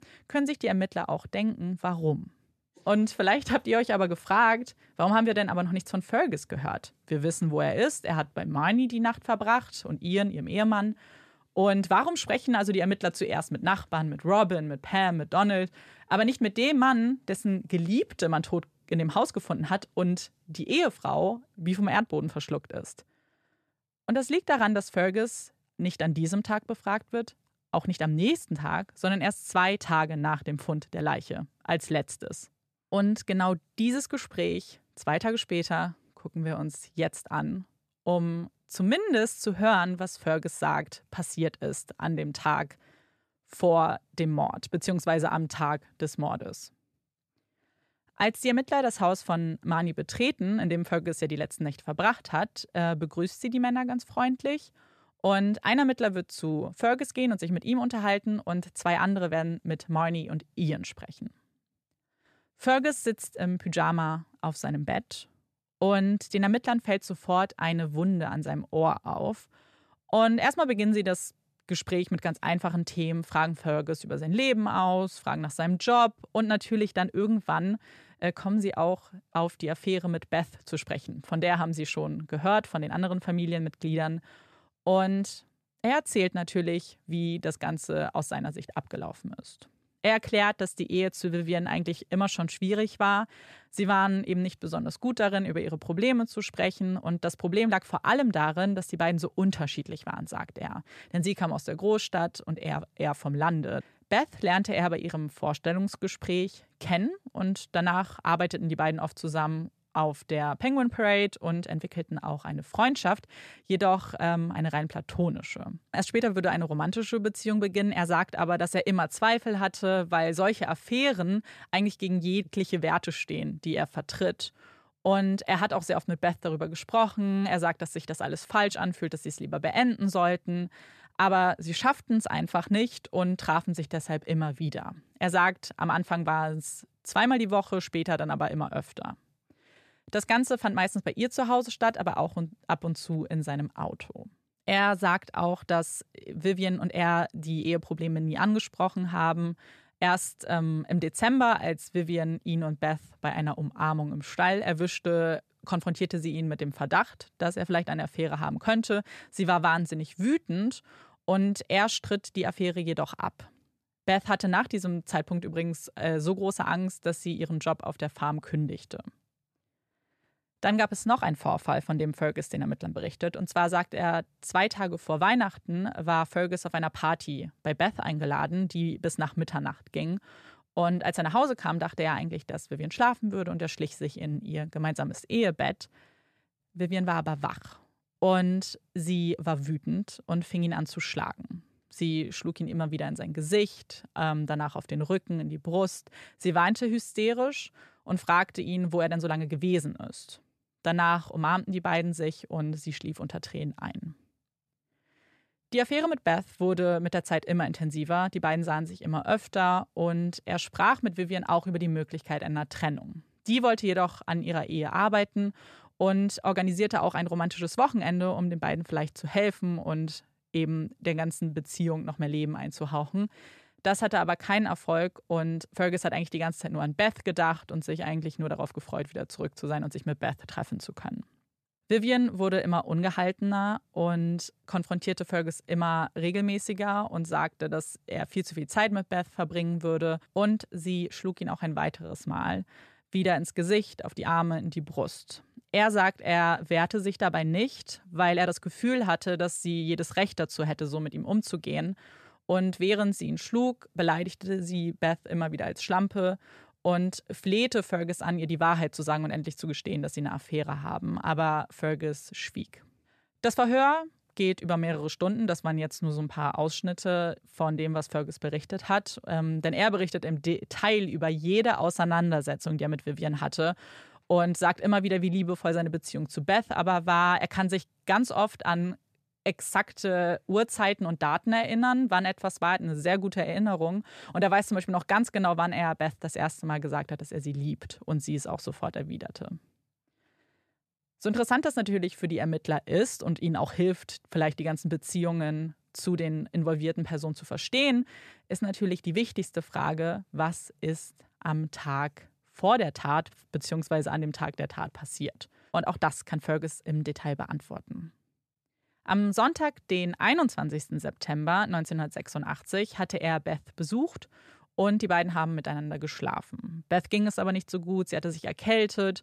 können sich die Ermittler auch denken, warum. Und vielleicht habt ihr euch aber gefragt, warum haben wir denn aber noch nichts von Fergus gehört? Wir wissen, wo er ist. Er hat bei Marnie die Nacht verbracht und Ian, ihrem Ehemann. Und warum sprechen also die Ermittler zuerst mit Nachbarn, mit Robin, mit Pam, mit Donald, aber nicht mit dem Mann, dessen Geliebte man tot in dem Haus gefunden hat und die Ehefrau wie vom Erdboden verschluckt ist? Und das liegt daran, dass Fergus nicht an diesem Tag befragt wird, auch nicht am nächsten Tag, sondern erst zwei Tage nach dem Fund der Leiche, als letztes. Und genau dieses Gespräch, zwei Tage später, gucken wir uns jetzt an, um zumindest zu hören, was Fergus sagt, passiert ist an dem Tag vor dem Mord, beziehungsweise am Tag des Mordes. Als die Ermittler das Haus von Mani betreten, in dem Fergus ja die letzten Nächte verbracht hat, begrüßt sie die Männer ganz freundlich. Und ein Ermittler wird zu Fergus gehen und sich mit ihm unterhalten und zwei andere werden mit Marnie und Ian sprechen. Fergus sitzt im Pyjama auf seinem Bett und den Ermittlern fällt sofort eine Wunde an seinem Ohr auf. Und erstmal beginnen sie das Gespräch mit ganz einfachen Themen, fragen Fergus über sein Leben aus, fragen nach seinem Job und natürlich dann irgendwann kommen sie auch auf die Affäre mit Beth zu sprechen. Von der haben sie schon gehört, von den anderen Familienmitgliedern. Und er erzählt natürlich, wie das Ganze aus seiner Sicht abgelaufen ist. Er erklärt, dass die Ehe zu Vivian eigentlich immer schon schwierig war. Sie waren eben nicht besonders gut darin, über ihre Probleme zu sprechen. Und das Problem lag vor allem darin, dass die beiden so unterschiedlich waren, sagt er. Denn sie kam aus der Großstadt und er, er vom Lande. Beth lernte er bei ihrem Vorstellungsgespräch kennen und danach arbeiteten die beiden oft zusammen auf der Penguin-Parade und entwickelten auch eine Freundschaft, jedoch ähm, eine rein platonische. Erst später würde eine romantische Beziehung beginnen. Er sagt aber, dass er immer Zweifel hatte, weil solche Affären eigentlich gegen jegliche Werte stehen, die er vertritt. Und er hat auch sehr oft mit Beth darüber gesprochen. Er sagt, dass sich das alles falsch anfühlt, dass sie es lieber beenden sollten. Aber sie schafften es einfach nicht und trafen sich deshalb immer wieder. Er sagt, am Anfang war es zweimal die Woche, später dann aber immer öfter. Das Ganze fand meistens bei ihr zu Hause statt, aber auch und ab und zu in seinem Auto. Er sagt auch, dass Vivian und er die Eheprobleme nie angesprochen haben. Erst ähm, im Dezember, als Vivian ihn und Beth bei einer Umarmung im Stall erwischte, konfrontierte sie ihn mit dem Verdacht, dass er vielleicht eine Affäre haben könnte. Sie war wahnsinnig wütend und er stritt die Affäre jedoch ab. Beth hatte nach diesem Zeitpunkt übrigens äh, so große Angst, dass sie ihren Job auf der Farm kündigte. Dann gab es noch einen Vorfall, von dem Fergus den er Ermittlern berichtet. Und zwar sagt er, zwei Tage vor Weihnachten war Fergus auf einer Party bei Beth eingeladen, die bis nach Mitternacht ging. Und als er nach Hause kam, dachte er eigentlich, dass Vivian schlafen würde und er schlich sich in ihr gemeinsames Ehebett. Vivian war aber wach und sie war wütend und fing ihn an zu schlagen. Sie schlug ihn immer wieder in sein Gesicht, danach auf den Rücken, in die Brust. Sie weinte hysterisch und fragte ihn, wo er denn so lange gewesen ist. Danach umarmten die beiden sich und sie schlief unter Tränen ein. Die Affäre mit Beth wurde mit der Zeit immer intensiver, die beiden sahen sich immer öfter und er sprach mit Vivian auch über die Möglichkeit einer Trennung. Die wollte jedoch an ihrer Ehe arbeiten und organisierte auch ein romantisches Wochenende, um den beiden vielleicht zu helfen und eben der ganzen Beziehung noch mehr Leben einzuhauchen. Das hatte aber keinen Erfolg und Fergus hat eigentlich die ganze Zeit nur an Beth gedacht und sich eigentlich nur darauf gefreut, wieder zurück zu sein und sich mit Beth treffen zu können. Vivian wurde immer ungehaltener und konfrontierte Fergus immer regelmäßiger und sagte, dass er viel zu viel Zeit mit Beth verbringen würde. Und sie schlug ihn auch ein weiteres Mal. Wieder ins Gesicht, auf die Arme, in die Brust. Er sagt, er wehrte sich dabei nicht, weil er das Gefühl hatte, dass sie jedes Recht dazu hätte, so mit ihm umzugehen. Und während sie ihn schlug, beleidigte sie Beth immer wieder als Schlampe und flehte Fergus an, ihr die Wahrheit zu sagen und endlich zu gestehen, dass sie eine Affäre haben. Aber Fergus schwieg. Das Verhör geht über mehrere Stunden. Das waren jetzt nur so ein paar Ausschnitte von dem, was Fergus berichtet hat. Ähm, denn er berichtet im Detail über jede Auseinandersetzung, die er mit Vivian hatte und sagt immer wieder, wie liebevoll seine Beziehung zu Beth aber war. Er kann sich ganz oft an exakte Uhrzeiten und Daten erinnern, wann etwas war, eine sehr gute Erinnerung. Und er weiß zum Beispiel noch ganz genau, wann er Beth das erste Mal gesagt hat, dass er sie liebt, und sie es auch sofort erwiderte. So interessant das natürlich für die Ermittler ist und ihnen auch hilft, vielleicht die ganzen Beziehungen zu den involvierten Personen zu verstehen, ist natürlich die wichtigste Frage, was ist am Tag vor der Tat beziehungsweise an dem Tag der Tat passiert. Und auch das kann Fergus im Detail beantworten. Am Sonntag, den 21. September 1986, hatte er Beth besucht und die beiden haben miteinander geschlafen. Beth ging es aber nicht so gut, sie hatte sich erkältet